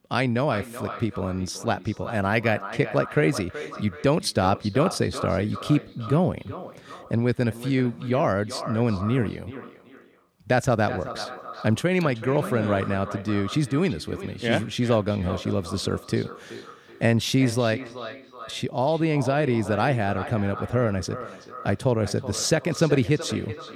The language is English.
I know I flick people and slap people. And I got kicked like crazy. You don't stop. You don't say sorry. You keep going. And within a few yards, no one's near you. That's how that works. I'm training my girlfriend yeah. right now to do, she's doing this with me. She's, yeah. she's all gung-ho. She loves to surf too. And she's like, she, all the anxieties that I had are coming up with her. And I said, I told her, I said, the second somebody hits you,